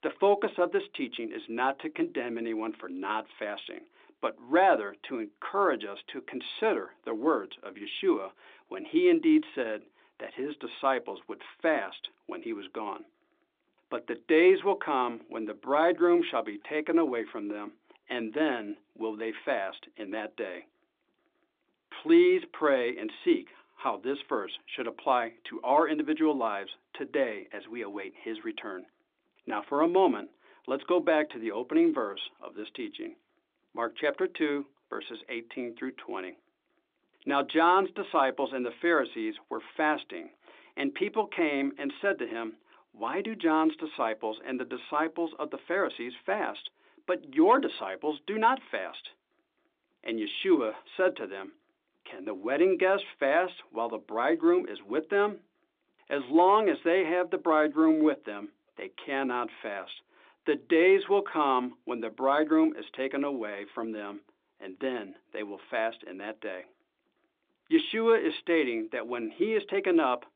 The focus of this teaching is not to condemn anyone for not fasting, but rather to encourage us to consider the words of Yeshua when he indeed said that his disciples would fast when he was gone. But the days will come when the bridegroom shall be taken away from them, and then will they fast in that day. Please pray and seek how this verse should apply to our individual lives today as we await his return. Now for a moment, let's go back to the opening verse of this teaching. Mark chapter 2, verses 18 through 20. Now John's disciples and the Pharisees were fasting, and people came and said to him, "Why do John's disciples and the disciples of the Pharisees fast, but your disciples do not fast?" And Yeshua said to them, can the wedding guests fast while the bridegroom is with them? As long as they have the bridegroom with them, they cannot fast. The days will come when the bridegroom is taken away from them, and then they will fast in that day. Yeshua is stating that when he is taken up,